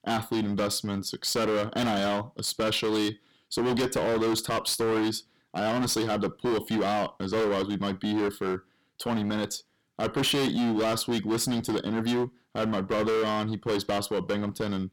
athlete investments, etc., NIL especially. So we'll get to all those top stories. I honestly had to pull a few out as otherwise we might be here for 20 minutes. I appreciate you last week listening to the interview. I had my brother on. He plays basketball at Binghamton, and